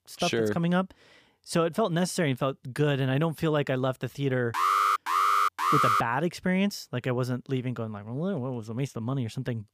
stuff sure. that's coming up so it felt necessary and felt good and i don't feel like i left the theater with a bad experience like i wasn't leaving going like well, what was the waste of money or something